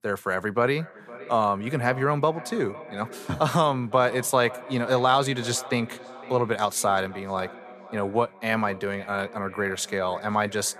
they're for everybody. Um, you can have your own bubble too, you know? um, but it's like, you know, it allows you to just think a little bit outside and being like, you know, what am I doing on a, on a greater scale? Am I just,